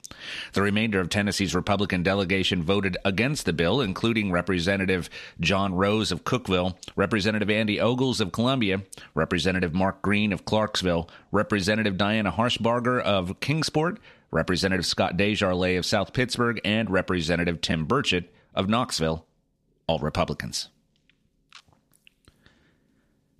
The remainder of Tennessee's Republican delegation voted against the bill, including Representative John Rose of Cookville, Representative Andy Ogles of Columbia, Representative Mark Green of Clarksville, Representative Diana Harshbarger of Kingsport, Representative Scott Desjarlet of South Pittsburgh, and Representative Tim Burchett of Knoxville, all Republicans.